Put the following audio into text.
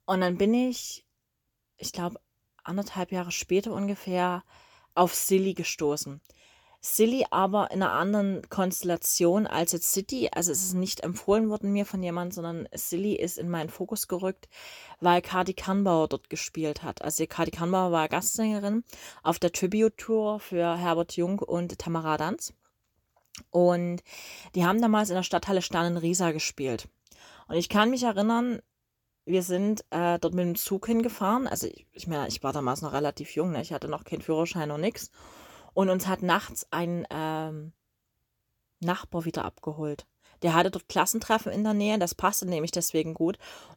Und dann bin ich, ich glaube, anderthalb Jahre später ungefähr auf Silly gestoßen. Silly, aber in einer anderen Konstellation als jetzt City, also es ist nicht empfohlen worden mir von jemandem, sondern Silly ist in meinen Fokus gerückt, weil Cardi Kernbauer dort gespielt hat. Also Cardi Kernbauer war Gastsängerin auf der Tribute Tour für Herbert Jung und Tamara Danz und die haben damals in der Stadthalle Riesa gespielt. Und ich kann mich erinnern, wir sind äh, dort mit dem Zug hingefahren, also ich, ich, mein, ich war damals noch relativ jung, ne? ich hatte noch keinen Führerschein und nichts. Und uns hat nachts ein ähm, Nachbar wieder abgeholt. Der hatte dort Klassentreffen in der Nähe, das passte nämlich deswegen gut.